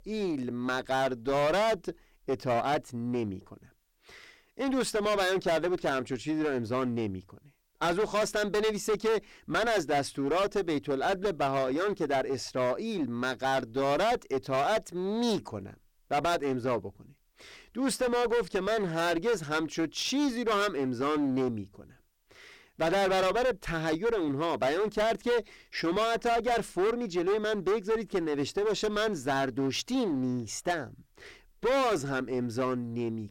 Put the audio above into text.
مقر دارد اطاعت نمی کنم. این دوست ما بیان کرده بود که همچون چیزی را امضا نمیکنه. از او خواستم بنویسه که من از دستورات بیت العدل بهایان که در اسرائیل مقر دارد اطاعت می کنم و بعد امضا بکنه. دوست ما گفت که من هرگز همچون چیزی رو هم امضا نمی کنم. و در برابر تهیر اونها بیان کرد که شما حتی اگر فرمی جلوی من بگذارید که نوشته باشه من زردشتی نیستم باز هم امضا نمی